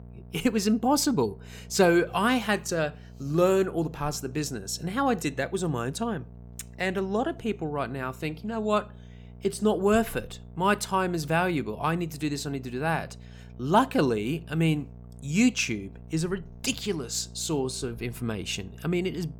it was impossible. So I had to learn all the parts of the business. And how I did that was on my own time. And a lot of people right now think, you know what? it's not worth it. my time is valuable. i need to do this. i need to do that. luckily, i mean, youtube is a ridiculous source of information. i mean, it is